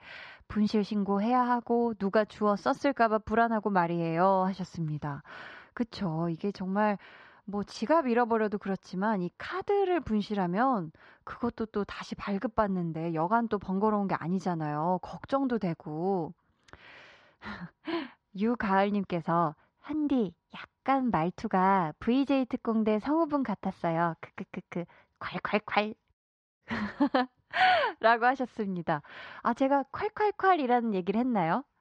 분실 신고 해야 하고 누가 주워 썼을까봐 불안하고 말이에요 하셨습니다. 그쵸 이게 정말 뭐 지갑 잃어버려도 그렇지만 이 카드를 분실하면 그것도 또 다시 발급받는데 여간 또 번거로운 게 아니잖아요. 걱정도 되고 유가을님께서 한디 약간 말투가 VJ 특공대 성우분 같았어요. 크크크크, 콸콸 콸, 라고 하셨습니다. 아, 제가 콸콸콸이라는 얘기를 했나요?